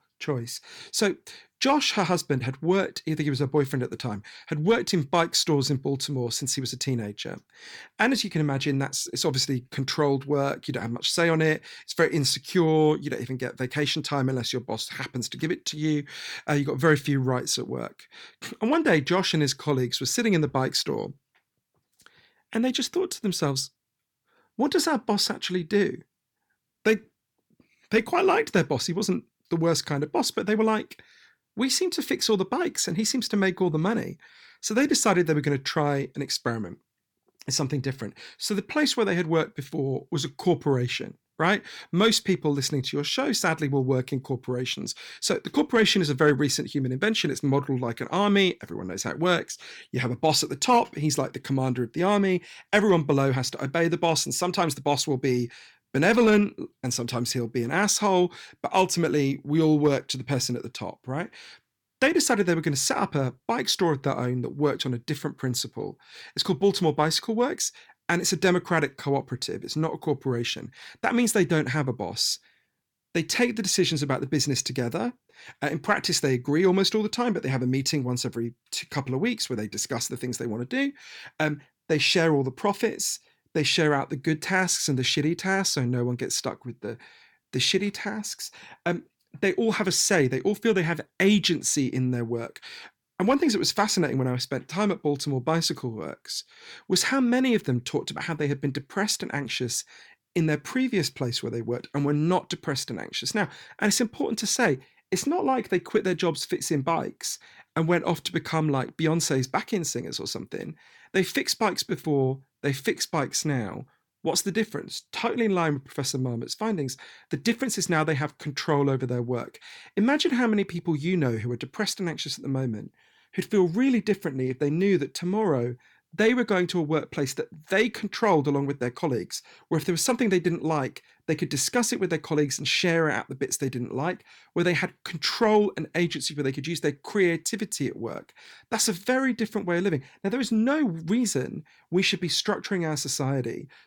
Choice. So Josh, her husband, had worked, either he was her boyfriend at the time, had worked in bike stores in Baltimore since he was a teenager. And as you can imagine, that's it's obviously controlled work. You don't have much say on it. It's very insecure. You don't even get vacation time unless your boss happens to give it to you. Uh, you've got very few rights at work. And one day, Josh and his colleagues were sitting in the bike store, and they just thought to themselves, what does our boss actually do? They they quite liked their boss. He wasn't the worst kind of boss, but they were like, We seem to fix all the bikes and he seems to make all the money. So they decided they were going to try an experiment, something different. So the place where they had worked before was a corporation, right? Most people listening to your show sadly will work in corporations. So the corporation is a very recent human invention. It's modeled like an army. Everyone knows how it works. You have a boss at the top, he's like the commander of the army. Everyone below has to obey the boss, and sometimes the boss will be benevolent and sometimes he'll be an asshole but ultimately we all work to the person at the top right they decided they were going to set up a bike store of their own that worked on a different principle it's called baltimore bicycle works and it's a democratic cooperative it's not a corporation that means they don't have a boss they take the decisions about the business together uh, in practice they agree almost all the time but they have a meeting once every two, couple of weeks where they discuss the things they want to do and um, they share all the profits they share out the good tasks and the shitty tasks so no one gets stuck with the, the shitty tasks um, they all have a say they all feel they have agency in their work and one of the things that was fascinating when i spent time at baltimore bicycle works was how many of them talked about how they had been depressed and anxious in their previous place where they worked and were not depressed and anxious now and it's important to say it's not like they quit their jobs fixing bikes and went off to become like Beyonce's back end singers or something. They fixed bikes before, they fix bikes now. What's the difference? Totally in line with Professor Marmot's findings. The difference is now they have control over their work. Imagine how many people you know who are depressed and anxious at the moment who'd feel really differently if they knew that tomorrow they were going to a workplace that they controlled along with their colleagues, where if there was something they didn't like, they could discuss it with their colleagues and share out the bits they didn't like, where they had control and agency, where they could use their creativity at work. That's a very different way of living. Now, there is no reason we should be structuring our society